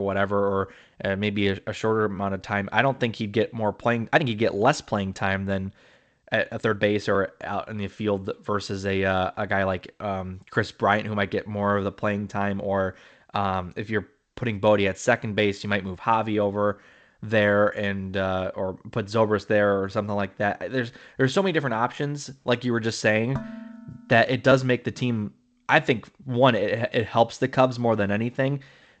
whatever, or uh, maybe a, a shorter amount of time, I don't think he'd get more playing. I think he'd get less playing time than at a third base or out in the field versus a uh, a guy like um, Chris Bryant who might get more of the playing time. Or um, if you're putting Bodie at second base, you might move Javi over there and uh or put Zobris there or something like that there's there's so many different options like you were just saying that it does make the team I think one it, it helps the Cubs more than anything